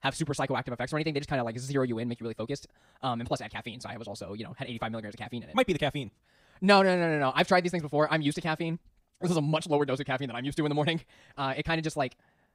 have super psychoactive effects or anything. They just kind of like zero you in, make you really focused. Um, and plus, add caffeine, so I was also you know had eighty five milligrams of caffeine in it. Might be the caffeine. No, no, no, no, no. no. I've tried these things before. I'm used to caffeine. This is a much lower dose of caffeine than I'm used to in the morning. Uh, it kind of just like